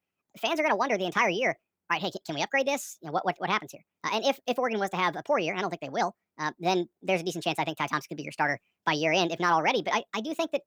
fans are going to wonder the entire year. All right, hey, can, can we upgrade this? You know what what what happens here? Uh, and if if Oregon was to have a poor year, and I don't think they will, uh, then there's a decent chance I think Ty Thompson could be your starter by year end, if not already. But I, I do think that